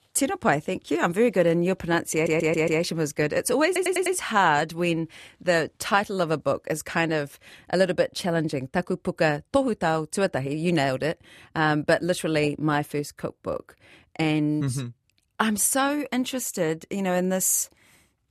Tenopoi, thank you. I'm very good. And your pronunciation was good. It's always hard when the title of a book is kind of a little bit challenging. Takupuka Tohutao Tuatahi, you nailed it. Um, but literally, my first cookbook. And mm-hmm. I'm so interested, you know, in this.